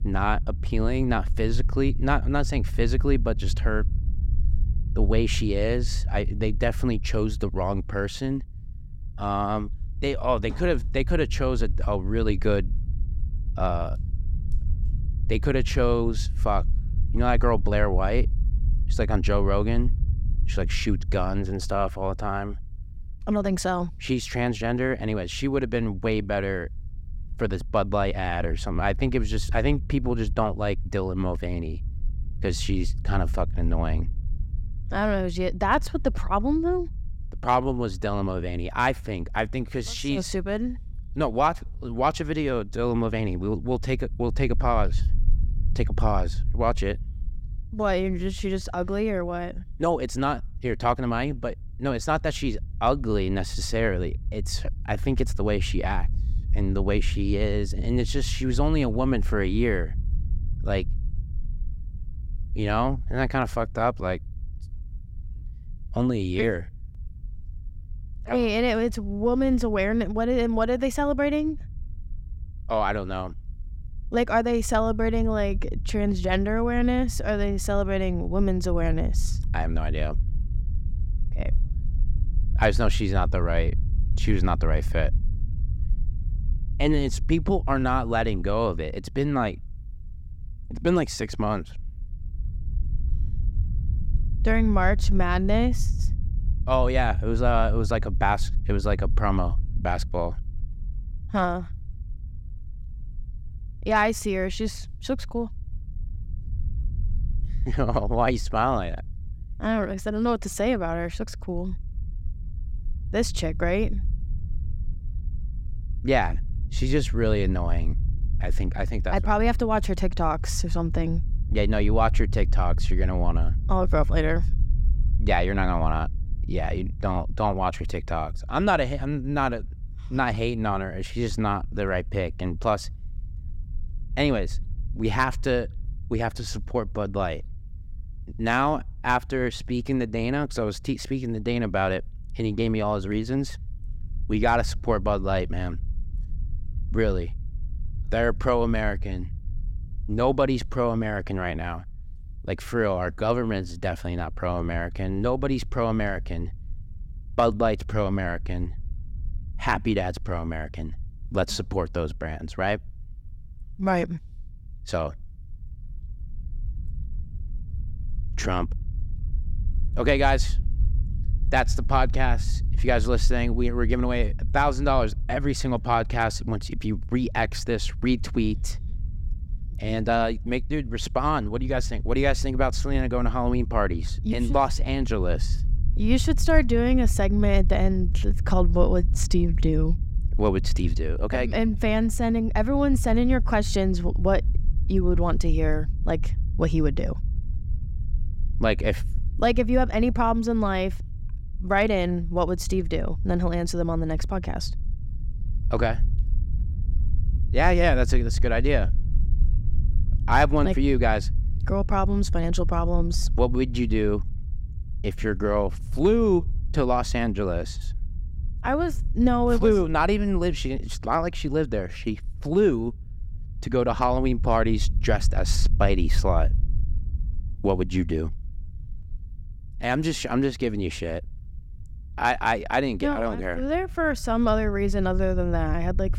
not appealing not physically not i'm not saying physically but just her the way she is I they definitely chose the wrong person um, they oh they could have they could have chose a, a really good uh they could have chose fuck you know that girl blair white just like on joe rogan she like shoots guns and stuff all the time. I don't think so. She's transgender, anyways. She would have been way better for this Bud Light ad or something. I think it was just. I think people just don't like Dylan Mulvaney because she's kind of fucking annoying. I don't know. She, that's what the problem though. The problem was Dylan Movaney, I think. I think because so stupid. No, watch. Watch a video. Of Dylan Mulvaney. We'll we'll take a, we'll take a pause. Take a pause. Watch it. What, you're just she just ugly or what? No, it's not. You're talking to Mike, but no, it's not that she's ugly necessarily. It's I think it's the way she acts and the way she is, and it's just she was only a woman for a year, like you know, and that kind of fucked up. Like only a year. Wait, oh. and it, it's woman's Awareness. What? Is, and what are they celebrating? Oh, I don't know. Like, are they celebrating like transgender awareness? Or are they celebrating women's awareness? I have no idea. Okay, I just know she's not the right. She was not the right fit, and it's people are not letting go of it. It's been like, it's been like six months during March Madness. Oh yeah, it was uh, It was like a bas- It was like a promo basketball. Huh. Yeah, I see her. She's she looks cool. Why are you smiling like that? I don't. I don't know what to say about her. She looks cool. This chick, right? Yeah, she's just really annoying. I think. I think that I probably have to watch her TikToks or something. Yeah, no, you watch her TikToks. You're gonna wanna. I'll grow up later. Yeah, you're not gonna wanna. Yeah, you don't don't watch her TikToks. I'm not a, I'm not a. Not hating on her. She's just not the right pick. And plus. Anyways, we have, to, we have to support Bud Light. Now, after speaking to Dana, because I was te- speaking to Dana about it and he gave me all his reasons, we got to support Bud Light, man. Really. They're pro American. Nobody's pro American right now. Like, for real, our government is definitely not pro American. Nobody's pro American. Bud Light's pro American. Happy Dad's pro American. Let's support those brands, right? right so trump okay guys that's the podcast if you guys are listening we we're giving away a thousand dollars every single podcast once you, if you re x this retweet and uh make dude respond what do you guys think what do you guys think about selena going to halloween parties you in should, los angeles you should start doing a segment at the end it's called what would steve do what would Steve do? Okay. And, and fans sending, everyone send in your questions, what you would want to hear, like what he would do. Like if. Like if you have any problems in life, write in, what would Steve do? And then he'll answer them on the next podcast. Okay. Yeah, yeah, that's a, that's a good idea. I have one like for you guys. Girl problems, financial problems. What would you do if your girl flew to Los Angeles? I was no it flew, was, not even live. She, it's not like she lived there. She flew to go to Halloween parties dressed as Spidey slut. What would you do? Hey, I'm just, I'm just giving you shit. I, I, I didn't no, get... I don't I care. There for some other reason other than that, I had like